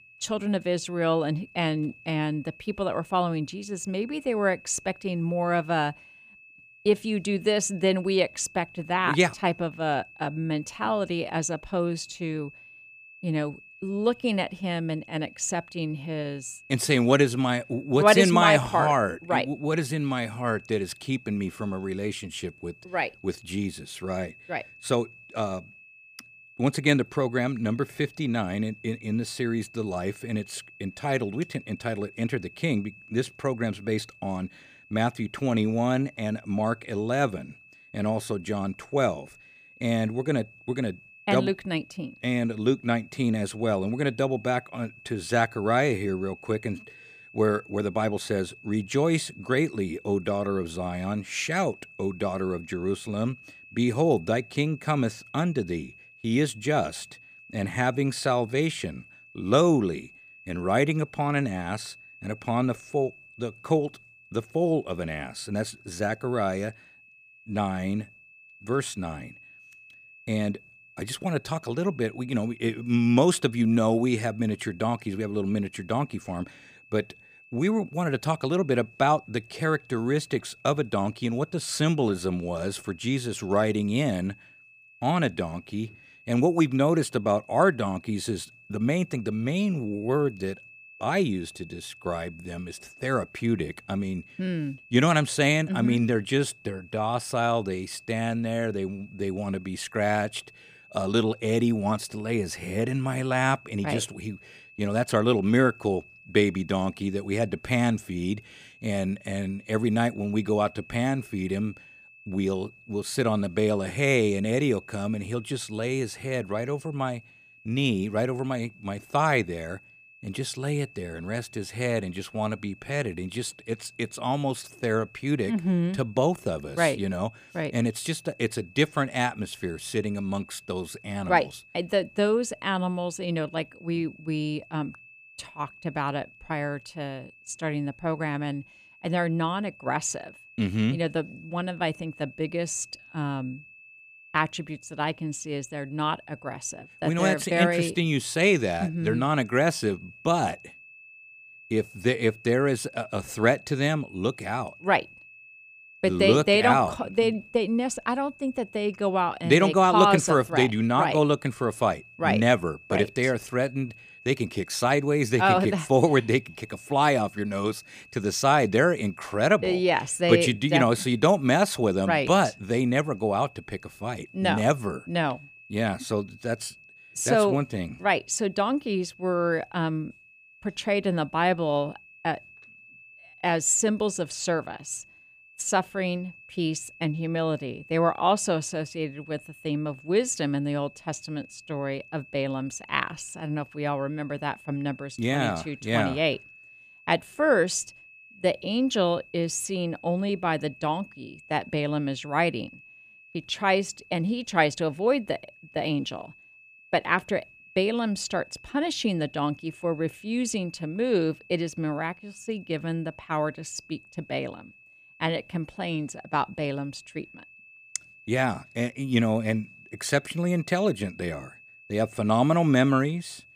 children of israel and and and the people that were following jesus maybe they were expecting more of a if you do this then we expect that yeah. type of a, a mentality as opposed to you know looking at him and, and accepting his and saying what is my what's what is in my, my heart part, right what is in my heart that is keeping me from a relationship with right with jesus right right so uh, once again the program number 59 in, in, in the series the life and it's entitled we t- entitled it enter the king this program's based on matthew 21 and mark 11 and also john 12 and we're gonna we're gonna and double, Luke 19. And Luke 19 as well. And we're going to double back on to Zechariah here real quick and where where the Bible says, "Rejoice greatly, O daughter of Zion, shout, O daughter of Jerusalem, behold, thy king cometh unto thee; he is just, and having salvation, lowly, and riding upon an ass, and upon the fo- the colt, the foal of an ass." And that's Zechariah 9 verse 9. And I just want to talk a little bit. We, you know it, most of you know we have miniature donkeys. We have a little miniature donkey farm, but we were, wanted to talk a little bit about the characteristics of a donkey and what the symbolism was for Jesus riding in on a donkey. And what we've noticed about our donkeys is the main thing. the main word that I use to describe them is therapeutic. I mean, hmm. you know what I'm saying? Mm-hmm. I mean they're just they're docile. they stand there, they they want to be scratched. A uh, little Eddie wants to lay his head in my lap, and he right. just—he, you know—that's our little miracle baby donkey that we had to pan feed, and and every night when we go out to pan feed him, we'll we'll sit on the bale of hay, and Eddie'll come and he'll just lay his head right over my knee, right over my my thigh there and just lay it there and rest his head and just want to be petted and just it's it's almost therapeutic mm-hmm. to both of us right. you know right and it's just a, it's a different atmosphere sitting amongst those animals right the, those animals you know like we we um, talked about it prior to starting the program and and they're non-aggressive mm-hmm. you know the one of i think the biggest um Attributes that I can see is they're not aggressive. You know, it's very interesting you say that mm-hmm. they're non-aggressive, but if the, if there is a, a threat to them, look out. Right. But look they they don't ca- they they I don't think that they go out and they don't they go out looking a for. a fight. They do not right. go looking for a fight. Right. Never. But right. if they are threatened they can kick sideways they can oh, kick that, forward they can kick a fly off your nose to the side they're incredible yes, they but you def- do, you know so you don't mess with them right. but they never go out to pick a fight no, never no yeah so that's that's so, one thing right so donkeys were um, portrayed in the bible at, as symbols of service Suffering, peace, and humility. They were also associated with the theme of wisdom in the Old Testament story of Balaam's ass. I don't know if we all remember that from Numbers yeah, 22 28. Yeah. At first, the angel is seen only by the donkey that Balaam is riding. He tries to, and he tries to avoid the, the angel. But after Balaam starts punishing the donkey for refusing to move, it is miraculously given the power to speak to Balaam. And it complains about Balaam's treatment. Yeah, and, you know, and exceptionally intelligent they are. They have phenomenal memories,